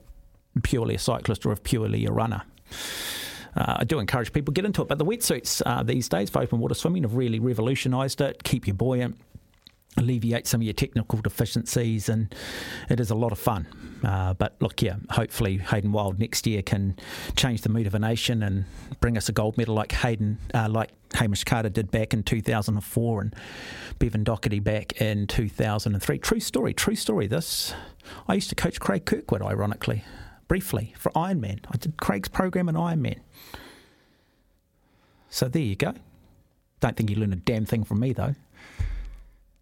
purely a cyclist or if purely a runner uh, i do encourage people to get into it but the wetsuits uh, these days for open water swimming have really revolutionised it keep you buoyant alleviate some of your technical deficiencies and it is a lot of fun uh, but look here yeah, hopefully hayden wild next year can change the mood of a nation and Bring us a gold medal like Hayden, uh, like Hamish Carter did back in two thousand and four, and Bevan Dockerty back in two thousand and three. True story. True story. This I used to coach Craig Kirkwood, ironically, briefly for Ironman. I did Craig's program in Ironman. So there you go. Don't think you learned a damn thing from me, though.